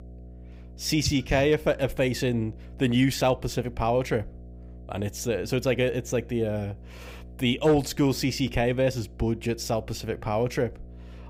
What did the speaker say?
CCK are, fa- are facing the new South Pacific Power Trip, and it's uh, so it's like a, it's like the uh, the old school CCK versus budget South Pacific Power Trip.